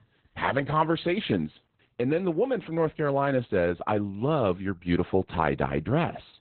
having conversations. And then the woman from North Carolina says, "I love your beautiful tie-dye dress."